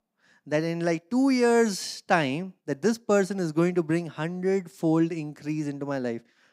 that in like two years' time that this person is going to bring 100-fold increase into my life,